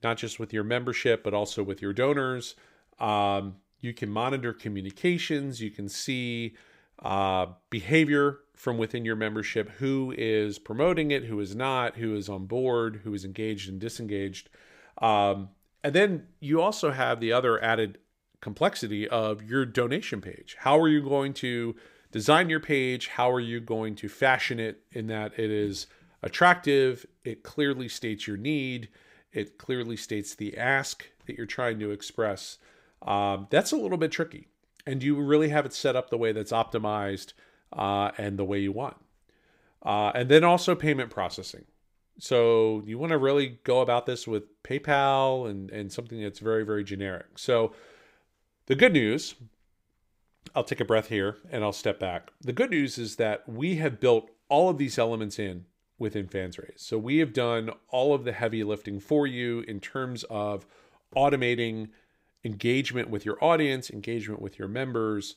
not just with your membership but also with your donors um, you can monitor communications you can see uh, behavior from within your membership who is promoting it who is not who is on board who is engaged and disengaged um, and then you also have the other added complexity of your donation page how are you going to design your page how are you going to fashion it in that it is attractive it clearly states your need it clearly states the ask that you're trying to express um, that's a little bit tricky and you really have it set up the way that's optimized uh, and the way you want uh, and then also payment processing so you want to really go about this with PayPal and, and something that's very, very generic. So the good news, I'll take a breath here and I'll step back. The good news is that we have built all of these elements in within Fansrays. So we have done all of the heavy lifting for you in terms of automating engagement with your audience, engagement with your members,